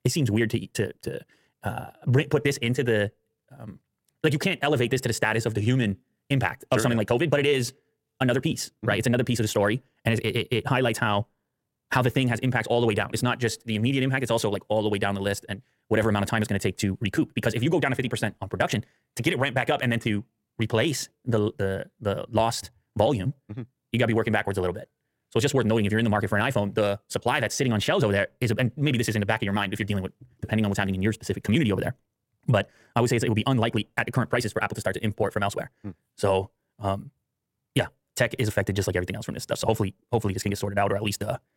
It seems weird to to to uh, put this into the um, like you can't elevate this to the status of the human impact of sure, something yeah. like COVID, but it is another piece, mm-hmm. right? It's another piece of the story, and it it it highlights how how the thing has impacts all the way down. It's not just the immediate impact; it's also like all the way down the list and. Whatever amount of time it's going to take to recoup, because if you go down to fifty percent on production to get it ramped back up and then to replace the the the lost volume, mm-hmm. you got to be working backwards a little bit. So it's just worth noting if you're in the market for an iPhone, the supply that's sitting on shelves over there is, a, and maybe this is in the back of your mind if you're dealing with depending on what's happening in your specific community over there, but. I would say it's, it would be unlikely at the current prices for Apple to start to import from elsewhere. Mm. So, um, yeah, tech is affected just like everything else from this stuff. So hopefully, hopefully this can get sorted out or at least uh,